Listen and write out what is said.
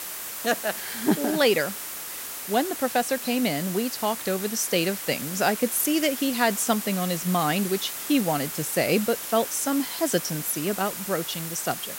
Later, when the professor came in, we talked over the state of things. I could see that he had something on his mind which he wanted to say, but felt some hesitancy about broaching the